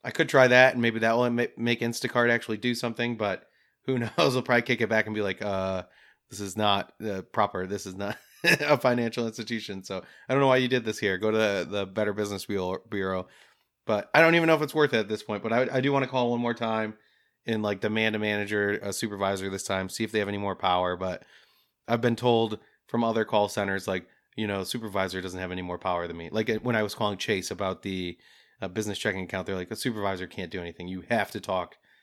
i could try that and maybe that will make instacart actually do something but who knows they'll probably kick it back and be like uh, this is not the uh, proper this is not a financial institution so i don't know why you did this here go to the, the better business bureau but i don't even know if it's worth it at this point but i, I do want to call one more time and like demand a manager a supervisor this time see if they have any more power but i've been told from other call centers like, you know, supervisor doesn't have any more power than me. Like when I was calling Chase about the uh, business checking account, they're like, "A supervisor can't do anything. You have to talk